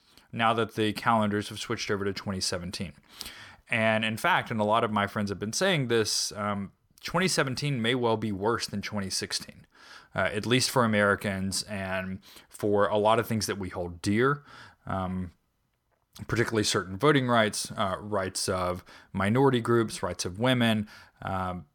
now that the calendars have switched over to 2017 and in fact, and a lot of my friends have been saying this, um, 2017 may well be worse than 2016, uh, at least for Americans and for a lot of things that we hold dear, um, particularly certain voting rights, uh, rights of minority groups, rights of women, um,